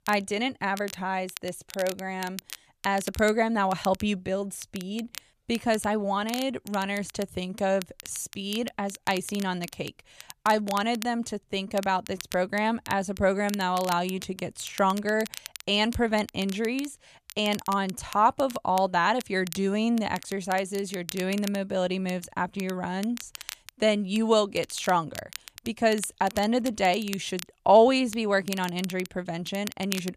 I didn't advertise this program as a program that will help you build speed because I wanted runners to think of speed as icing on the cake. I wanted them to think about this program as a program that will allow you to get stronger and prevent injuries. And on top of all that, if you're doing the exercises, you're doing the mobility moves after your runs then you will get stronger because at the end of the day you should always be working on injury prevention and you